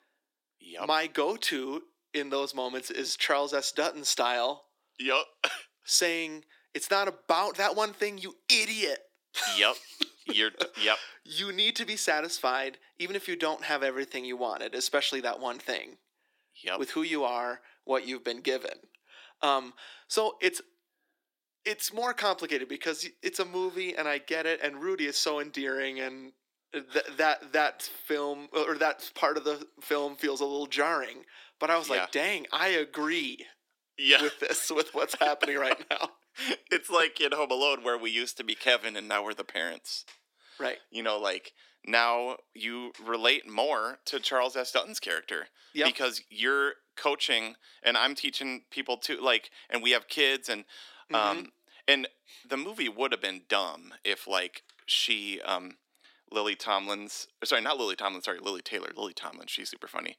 Yep. My go-to in those moments is Charles S. Dutton style. Yep. Saying it's not about that one thing, you idiot. Yep. You're t- yep. you need to be satisfied, even if you don't have everything you wanted, especially that one thing. Yep. With who you are, what you've been given. Um, so it's it's more complicated because it's a movie and I get it. And Rudy is so endearing, and th- that that film or that part of the film feels a little jarring. But I was like, yeah. dang, I agree yeah. with this, with what's happening right now. it's like in Home Alone, where we used to be Kevin and now we're the parents. Right. You know, like now you relate more to Charles S. Dutton's character yeah. because you're coaching and I'm teaching people to, like, and we have kids and. Um mm-hmm. and the movie would have been dumb if like she um Lily Tomlin's sorry not Lily Tomlin sorry Lily Taylor Lily Tomlin she's super funny.